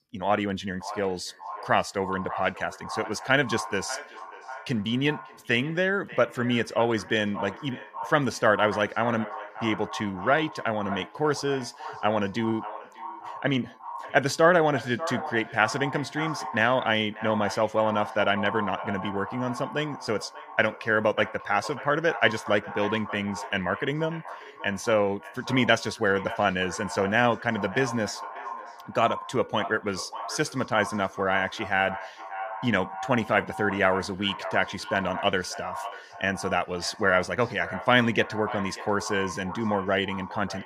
you know audio engineering skills crossed over into podcasting. So it was kind of just this convenient thing there. But for me, it's always been like from the start. I was like, I want to be able to write. I want to make courses. I want to do. I mean at the start i wanted to, to create passive income streams now i know myself well enough that i'm never not going to be working on something so it's i don't care about like the passive part of it i just like building things and marketing them and so for, to me that's just where the fun is and so now kind of the business got up to a point where it was systematized enough where i actually had you know, 25 to 30 hours a week to actually spend on other stuff. And so that was where I was like, okay, I can finally get to work on these courses and do more writing and content